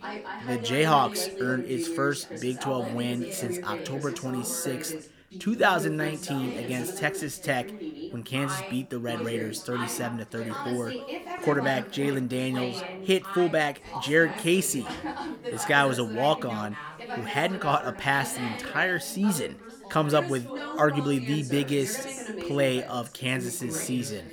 The Jayhawks earned its first Big 12 win since October 26th. 2019 against Texas Tech when Kansas beat the Red Raiders 37 to 34. Quarterback Jalen Daniels hit fullback Jared Casey. This guy was a walk on who hadn't caught a pass the entire season. Comes up with arguably the biggest play of Kansas's season